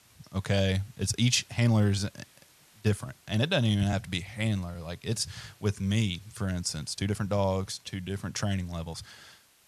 okay? It's each handler's different. And it doesn't even have to be handler. Like it's with me, for instance, two different dogs, two different training levels.